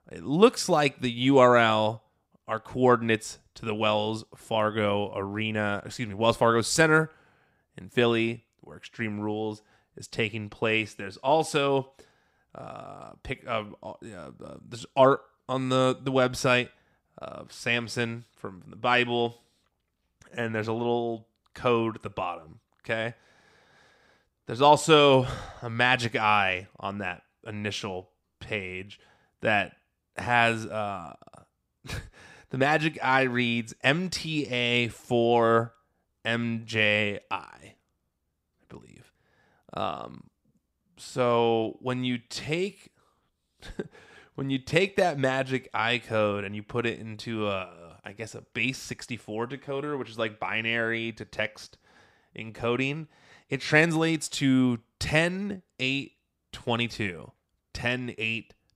it looks like the URL are coordinates to the Wells Fargo Arena, excuse me, Wells Fargo Center in Philly, where Extreme Rules is taking place. There's also uh, pick, uh, uh, there's art on the the website. Of Samson from the Bible, and there's a little code at the bottom. Okay. There's also a magic eye on that initial page that has uh the magic eye reads MTA4MJI, I believe. Um, so when you take. When you take that magic I code and you put it into a, I guess, a base 64 decoder, which is like binary to text encoding, it translates to 10 8 22. 10, 8,